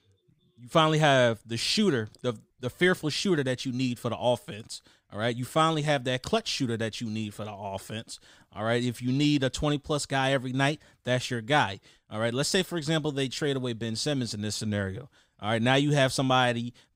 You finally have the shooter, the the fearful shooter that you need for the offense. All right. You finally have that clutch shooter that you need for the offense. All right. If you need a 20 plus guy every night, that's your guy. All right. Let's say, for example, they trade away Ben Simmons in this scenario. All right. Now you have somebody